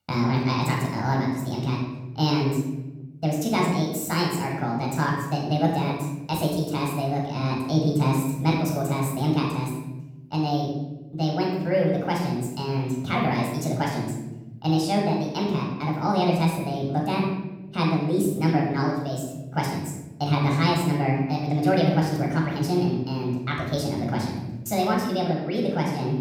when i i talked a lot about just the mcat and there was a two thousand and eight science article that talked that they looked at s a t tests they look at a p test medical school tests the mcat test and they they went through the questions and categorized each of the questions. And they showed that the MCAT, out of all the other tests that they looked at, had the least number of knowledge based questions. It had the highest number, uh, the majority of the questions were comprehension and, and application of the question. So they want you to be able to read the question,